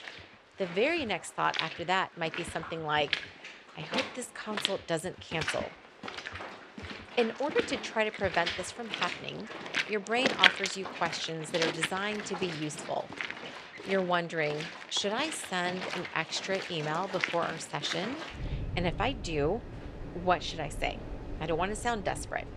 The very next thought after that might be something like, I hope this consult doesn't cancel. In order to try to prevent this from happening, your brain offers you questions that are designed to be useful. You're wondering, should I send an extra email before our session? And if I do, what should I say? I don't want to sound desperate.